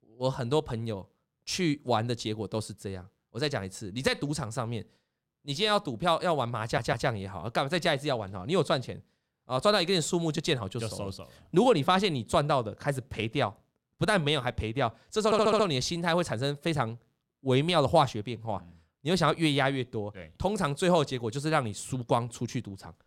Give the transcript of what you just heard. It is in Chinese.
，我很多朋友去玩的结果都是这样。我再讲一次，你在赌场上面，你今天要赌票、要玩麻将也好，干嘛？再加一次要玩的你有赚钱啊？赚到一定的数目就见好就收。如果你发现你赚到的开始赔掉，不但没有还赔掉，这时候你的心态会产生非常。微妙的化学变化，你又想要越压越多、嗯，通常最后的结果就是让你输光出去赌场